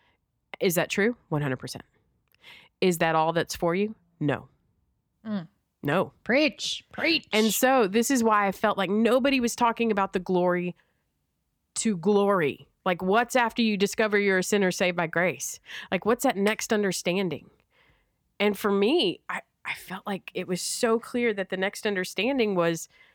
Is that true? 100%. Is that all that's for you? No. Mm. No. Preach. Preach. And so, this is why I felt like nobody was talking about the glory to glory. Like what's after you discover you're a sinner saved by grace? Like what's that next understanding? And for me, I, I felt like it was so clear that the next understanding was,